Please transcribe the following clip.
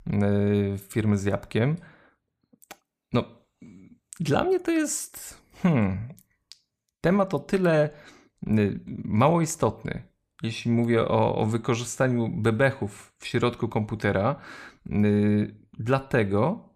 firmy z jabłkiem. No, dla mnie to jest. Hmm. temat o tyle mało istotny, jeśli mówię o, o wykorzystaniu bebechów w środku komputera, yy, dlatego,